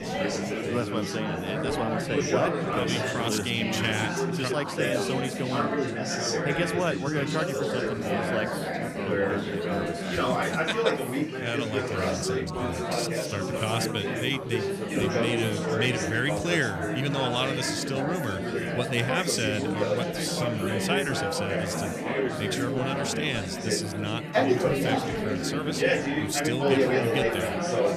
That's what I'm saying. That's why I want to say what? Because probably cross game really chat. It's just Pro- like saying Sony's going, Hey, guess what? We're gonna charge you for something and it's like, uh oh, now I'm getting nervous. yeah, I don't like to hear when something's gonna to start to cost, but they, they, they've made a, made it very clear, even though a lot of this is still rumor, what they have said or what some insiders have said is to make sure everyone understands this is not going to affect the current service. You still get yeah. what you get there,